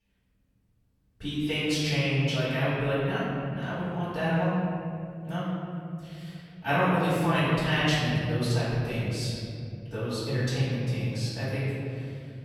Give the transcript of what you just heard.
pe- things change. Like, I would be like, no, no, I wouldn't want that at all. No. I don't really find attachment in those type of things, those entertainment things. I think.